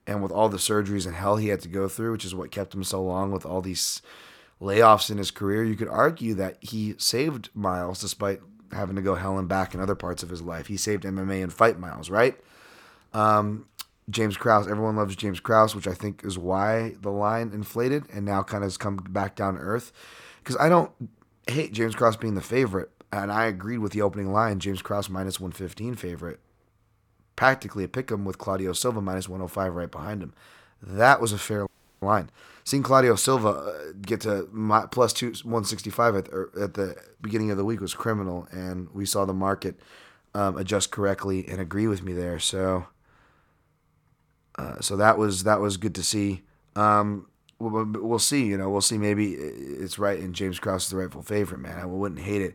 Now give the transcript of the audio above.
And with all the surgeries and hell he had to go through, which is what kept him so long, with all these. Layoffs in his career, you could argue that he saved Miles despite having to go hell and back in other parts of his life. He saved MMA and fight Miles, right? um James kraus everyone loves James kraus which I think is why the line inflated and now kind of has come back down to earth. Because I don't hate James Krause being the favorite, and I agreed with the opening line James Krause minus 115 favorite, practically a pick him with Claudio Silva minus 105 right behind him. That was a fair line. Seeing Claudio Silva get to plus two one sixty five at, at the beginning of the week was criminal, and we saw the market um, adjust correctly and agree with me there. So, uh, so that was that was good to see. Um, we'll, we'll see, you know, we'll see. Maybe it's right, and James Cross is the rightful favorite. Man, I wouldn't hate it.